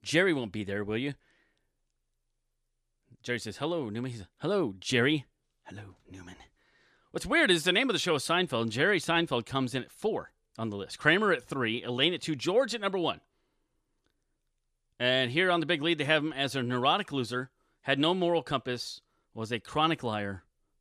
jerry won't be there will you jerry says hello newman he says hello jerry hello newman what's weird is the name of the show is seinfeld and jerry seinfeld comes in at four on the list kramer at three elaine at two george at number one and here on the big lead they have him as a neurotic loser had no moral compass was a chronic liar